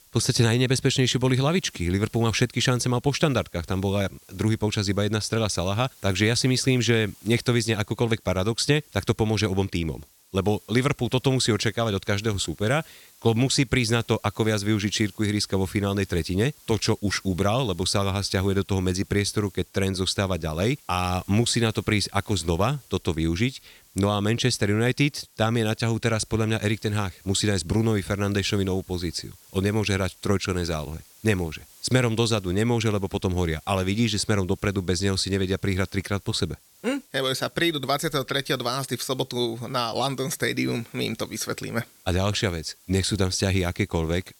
v podstate najnebezpečnejšie boli hlavičky. Liverpool má všetky šance mal po štandardkách. Tam bola druhý poučas iba jedna strela Salaha. Takže ja si myslím, že nech to vyzne akokoľvek paradoxne, tak to pomôže obom tímom lebo Liverpool toto musí očakávať od každého súpera. Klub musí prísť na to, ako viac využiť šírku ihriska vo finálnej tretine, to, čo už ubral, lebo sa váha do toho medzipriestoru, keď trend zostáva ďalej a musí na to prísť, ako znova toto využiť. No a Manchester United, tam je na ťahu teraz podľa mňa Erik Ten Hag. Musí nájsť Brunovi Fernandešovi novú pozíciu. On nemôže hrať v trojčlenej zálohe. Nemôže. Smerom dozadu nemôže, lebo potom horia. Ale vidí, že smerom dopredu bez neho si nevedia prihrať trikrát po sebe. Hm? Mm? Hey sa, prídu 23. 12. v sobotu na London Stadium, my im to vysvetlíme. A ďalšia vec, nech sú tam vzťahy akékoľvek,